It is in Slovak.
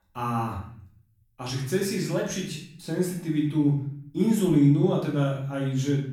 a, a že chce si zlepšiť sensitivitu inzulínu a teda aj že